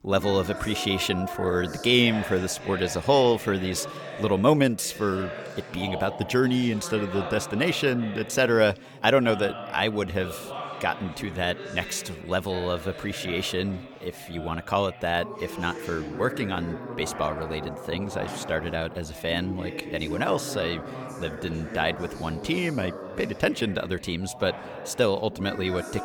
level of appreciation for the game for the sport as a whole for these little moments for it being about the journey instead of the destination etc i don't know that i would have gotten to that next level of appreciation if you want to call it that if not for working on baseball related things i started out as a fan like anyone else i lived and died with one team i paid attention to other teams but still ultimately what